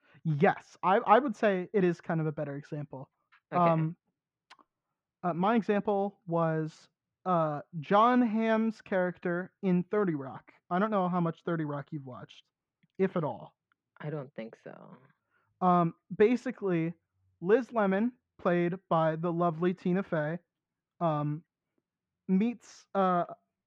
Yes, I I would say it is kind of a better example. Okay. Um uh, my example was uh John Ham's character in 30 Rock. I don't know how much 30 Rock you've watched, if at all. I don't think so. Um basically Liz Lemon played by the lovely Tina Fey um meets